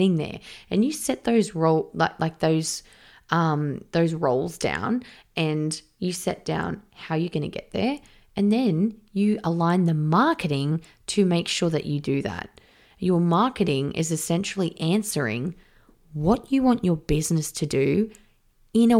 there? And you set those role like like those um, those roles down and you set down how you're going to get there. And then you align the marketing to make sure that you do that. Your marketing is essentially answering what you want your business to do in a